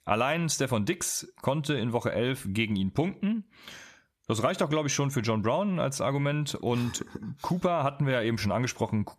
Allein Stefan Dix konnte in Woche 11 gegen ihn punkten. Das reicht auch, glaube ich, schon für John Brown als Argument. Und Cooper hatten wir ja eben schon angesprochen.